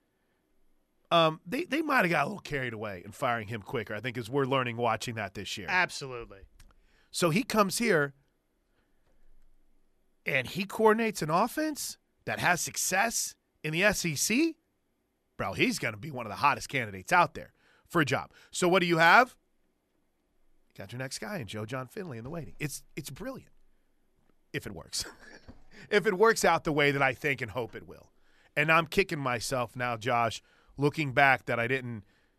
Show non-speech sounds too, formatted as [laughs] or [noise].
um, they, they might have got a little carried away in firing him quicker. I think as we're learning watching that this year, absolutely. So he comes here and he coordinates an offense that has success in the SEC. Bro, he's going to be one of the hottest candidates out there for a job. So what do you have? You got your next guy and Joe John Finley in the waiting. It's it's brilliant if it works. [laughs] If it works out the way that I think and hope it will, and I'm kicking myself now, Josh, looking back that I didn't